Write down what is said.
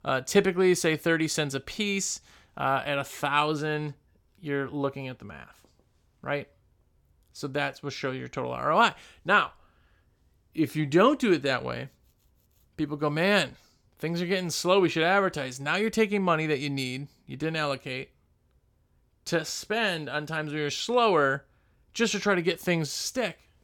uh, typically say thirty cents a piece. Uh, at thousand, you're looking at the math, right? So that's will show your total ROI. Now, if you don't do it that way, people go, "Man, things are getting slow. We should advertise." Now you're taking money that you need. You didn't allocate. To spend on times where you're slower, just to try to get things to stick.